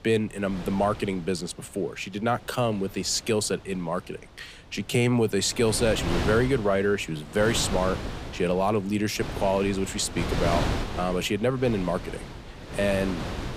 been in the marketing business before. She did not come with a skill set in marketing. She came with a skill set. She was a very good writer. She was very smart. She had a lot of leadership qualities, which we speak about, uh, but she had never been in marketing. And